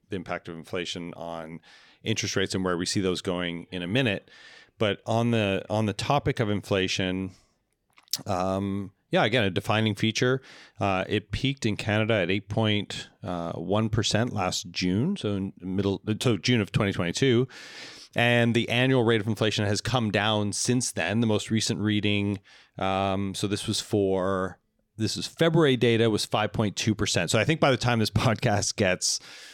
the impact of inflation on interest rates and where we see those going in a minute. But on the on the topic of inflation, um, yeah, again a defining feature. Uh, it peaked in Canada at eight point one percent last June, so in middle so June of twenty twenty two and the annual rate of inflation has come down since then the most recent reading um, so this was for this is february data was 5.2% so i think by the time this podcast gets